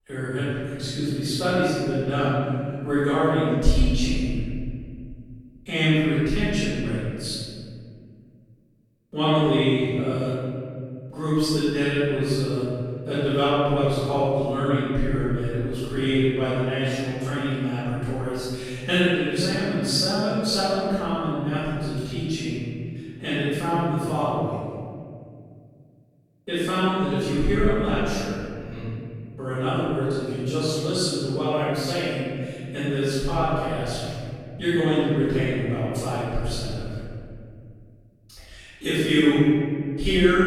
or have, excuse me, studies have been done regarding teaching and retention rates. One of the uh, groups that did it was uh, uh, developed what is called the learning pyramid. It was created by the National Training Laboratories and it examined sem- seven common methods of teaching and it found the following. It found that if you hear a lecture, mm-hmm. or in other words, if you just listen to what I'm saying in this podcast, you're going to retain about five percent of it. If you hear